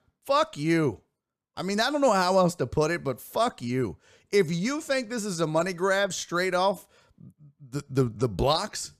fuck you i mean i don't know how else to put it but fuck you if you think this is a money grab straight off the, the, the blocks